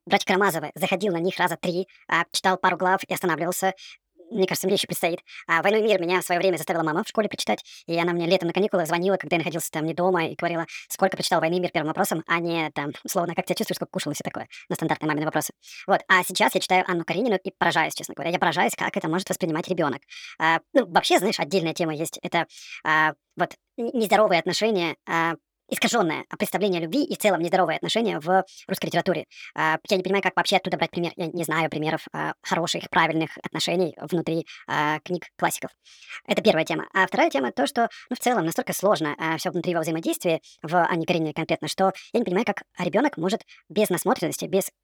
«Братья Карамазовы» заходил на них раза три, а читал пару глав и останавливался. Мне кажется, мне еще предстоит. Войной а "Войну и мир" меня в свое время заставила мама в школе прочитать, и она мне летом на каникулах звонила, когда я находился там не дома, и говорила, сколько прочитал войны и мир" первым вопросом, а не там словно как тебя чувствуешь, сколько кушал и все такое на стандартные маминые вопросы. Вот. А сейчас я читаю Анну Каренину и поражаюсь, честно говоря, я поражаюсь, как это может воспринимать ребенок. А, ну вообще, знаешь, отдельная тема есть. Это а, вот нездоровые отношения искаженное представление любви и в целом нездоровые отношения в русской литературе Я не понимаю как вообще оттуда брать пример я не знаю примеров хороших правильных отношений внутри книг классиков. Это первая тема. А вторая тема то, что ну, в целом настолько сложно а, все внутри его взаимодействие в Анне Карене конкретно, что я не понимаю, как ребенок может без насмотренности, без